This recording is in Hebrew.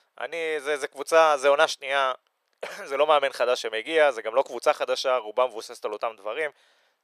אני, זה קבוצה, זה עונה שנייה, זה לא מאמן חדש שמגיע, זה גם לא קבוצה חדשה, רובה מבוססת על אותם דברים.